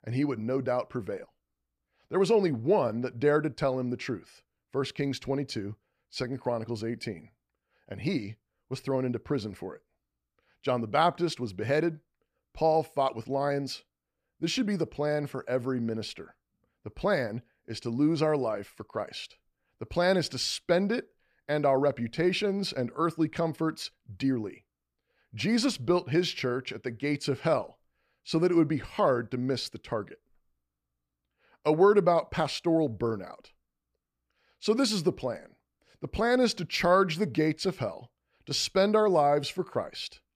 and he would no doubt prevail. There was only one that dared to tell him the truth 1 Kings 22, 2 Chronicles 18, and he was thrown into prison for it. John the Baptist was beheaded. Paul fought with lions. This should be the plan for every minister. The plan is to lose our life for Christ. The plan is to spend it and our reputations and earthly comforts dearly. Jesus built his church at the gates of hell so that it would be hard to miss the target. A word about pastoral burnout. So, this is the plan the plan is to charge the gates of hell, to spend our lives for Christ.